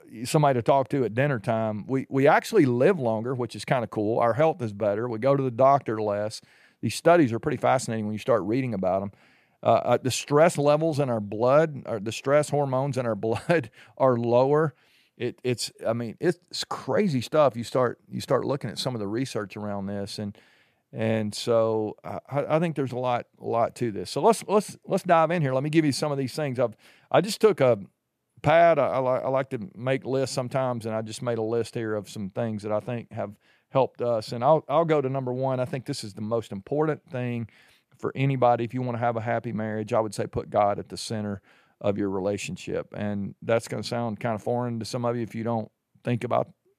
somebody to talk to at dinner time. We we actually live longer, which is kind of cool. Our health is better. We go to the doctor less. These studies are pretty fascinating when you start reading about them. Uh, uh, the stress levels in our blood, or the stress hormones in our blood, are lower. It, it's I mean it's crazy stuff. You start you start looking at some of the research around this and. And so I, I think there's a lot, a lot to this. So let's let's let's dive in here. Let me give you some of these things. I've I just took a pad. I, I, I like to make lists sometimes, and I just made a list here of some things that I think have helped us. And I'll I'll go to number one. I think this is the most important thing for anybody if you want to have a happy marriage. I would say put God at the center of your relationship, and that's going to sound kind of foreign to some of you if you don't think about